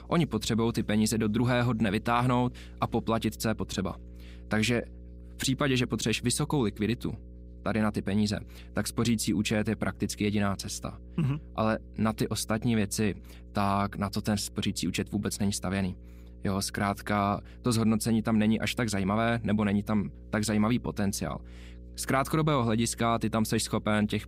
oni potřebují ty peníze do druhého dne vytáhnout a poplatit, co je potřeba. Takže v případě, že potřebuješ vysokou likviditu, Tady na ty peníze, tak spořící účet je prakticky jediná cesta. Uhum. Ale na ty ostatní věci, tak na to ten spořící účet vůbec není stavěný. Jeho zkrátka to zhodnocení tam není až tak zajímavé, nebo není tam tak zajímavý potenciál. Z krátkodobého hlediska, ty tam jsi schopen těch